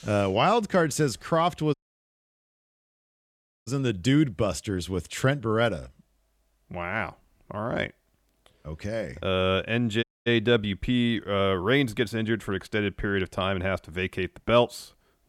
Wildcard says Croft was in the dude busters with Trent Beretta. Wow. All right. Okay. Uh, NJWP uh Reigns gets injured for an extended period of time and has to vacate the belts.